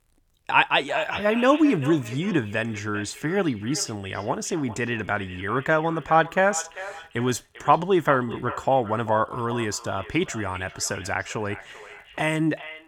I, I, I know we reviewed Avengers fairly recently, I want to say we did it about a year ago on the podcast. It was probably, if I recall, one of our earliest uh, Patreon episodes, actually, and